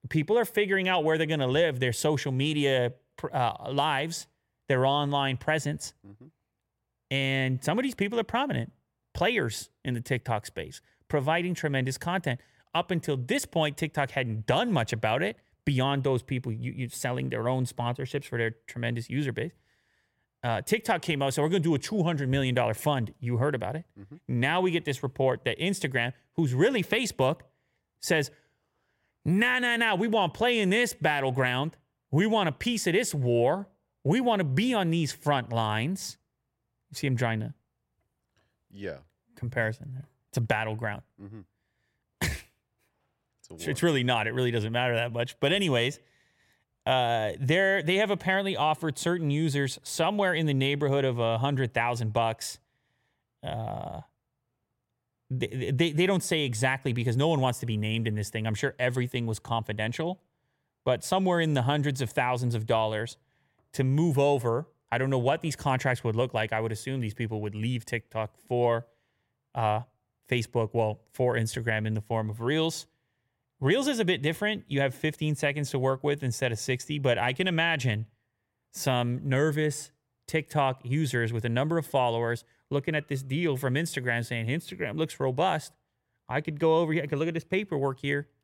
People are figuring out where they're going to live their social media uh, lives, their online presence. Mm-hmm. And some of these people are prominent players in the TikTok space, providing tremendous content. Up until this point, TikTok hadn't done much about it. Beyond those people you selling their own sponsorships for their tremendous user base. Uh, TikTok came out, so we're going to do a $200 million fund. You heard about it. Mm-hmm. Now we get this report that Instagram, who's really Facebook, says, nah, nah, nah, we want to play in this battleground. We want a piece of this war. We want to be on these front lines. You see him trying to? Yeah. Comparison there. It's a battleground. Mm hmm. It's really not. It really doesn't matter that much. But, anyways, uh, they have apparently offered certain users somewhere in the neighborhood of $100,000. Uh, they, they, they don't say exactly because no one wants to be named in this thing. I'm sure everything was confidential, but somewhere in the hundreds of thousands of dollars to move over. I don't know what these contracts would look like. I would assume these people would leave TikTok for uh, Facebook, well, for Instagram in the form of reels. Reels is a bit different. You have 15 seconds to work with instead of 60, but I can imagine some nervous TikTok users with a number of followers looking at this deal from Instagram saying, Instagram looks robust. I could go over here. I could look at this paperwork here.